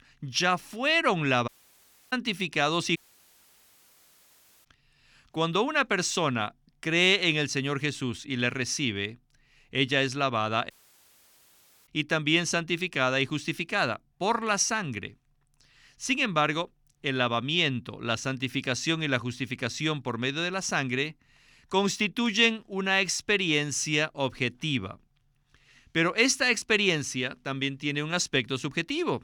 ya fueron lavados, santificados y Cuando una persona cree en el Señor Jesús y le recibe, ella es lavada y también santificada y justificada por la sangre. Sin embargo, el lavamiento, la santificación y la justificación por medio de la sangre constituyen una experiencia objetiva. Pero esta experiencia también tiene un aspecto subjetivo,